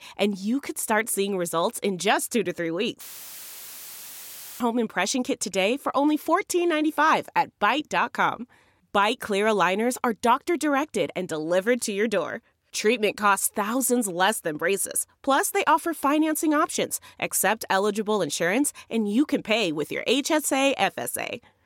and you could start seeing results in just two to three weeks. at-home impression kit today for only $14.95 at Bite.com. Bite Clear Aligners are doctor-directed and delivered to your door. Treatment costs thousands less than braces. Plus, they offer financing options, accept eligible insurance, and you can pay with your HSA FSA.